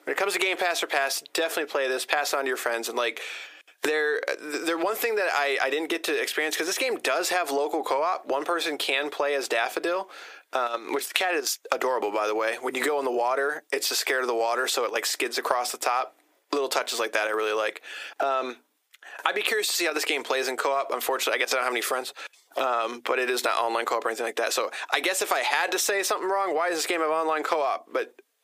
when it comes to game pass or pass definitely play this pass on to your friends and like they're they're one thing that i i didn't get to experience because this game does have local co-op one person can play as daffodil um which the cat is adorable by the way when you go in the water it's a scared of the water so it like skids across the top little touches like that i really like um i'd be curious to see how this game plays in co-op unfortunately i guess i don't have any friends um, but it is not online co-op or anything like that. So I guess if I had to say something wrong, why is this game of online co-op? But